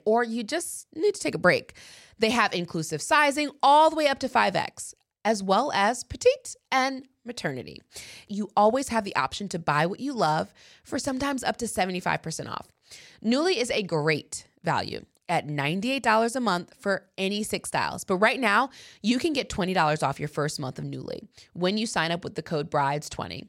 or you just need to take a break. They have inclusive sizing all the way up to 5X as well as petite and Maternity. You always have the option to buy what you love for sometimes up to 75% off. Newly is a great value. At $98 a month for any six styles. But right now, you can get $20 off your first month of Newly when you sign up with the code BRIDES20.